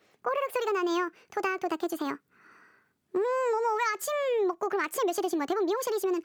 꼬르륵 소리가 나네요. 토닥토닥 해주세요. 음, 어머, 왜 아침 먹고 그럼 아침에 몇시에 드신 거야? 대본 미용실이시면은